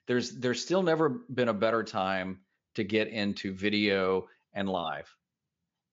there's there's still never been a better time to get into video and live